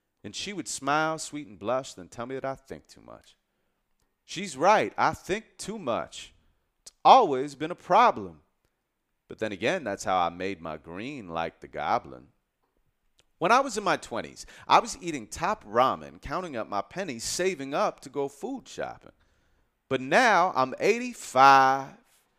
And she would smile, sweet, and blush, then tell me that I think too much. She's right, I think too much. It's always been a problem. But then again, that's how I made my green like the goblin. When I was in my 20s, I was eating top ramen, counting up my pennies, saving up to go food shopping. But now I'm 85